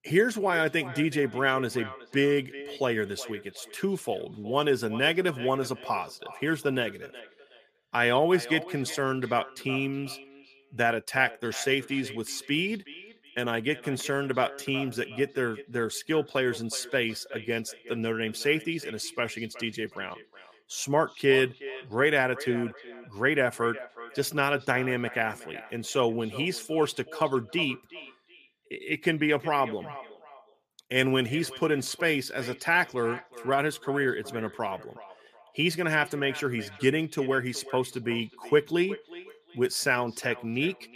Here's why I think DJ Brown is a big player this week it's twofold one is a negative, one is a positive. Here's the negative I always get concerned about teams that attack their safeties with speed. And I get concerned about teams that get their, their skill players in space against the Notre Dame safeties and especially against DJ Brown. Smart kid, great attitude, great effort, just not a dynamic athlete. And so when he's forced to cover deep, it can be a problem. And when he's put in space as a tackler throughout his career, it's been a problem. He's going to have to make sure he's getting to where he's supposed to be quickly with sound technique